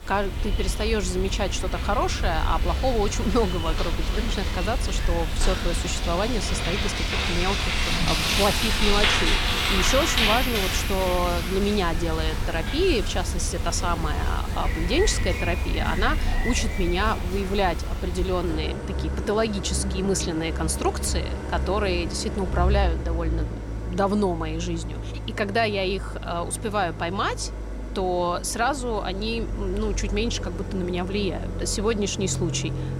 ты перестаешь замечать что-то хорошее, а плохого очень много вокруг, и тебе начинает казаться, что все твое существование состоит из каких-то мелких, плохих мелочей. И еще очень важно, вот, что для меня делает терапия, в частности, та самая поведенческая терапия, она учит меня выявлять определенные такие патологические mm-hmm. мысленные конструкции, которые действительно управляют довольно давно моей жизнью. И когда я их успеваю поймать, то сразу они ну, чуть меньше как будто на меня влияют. Сегодняшний случай.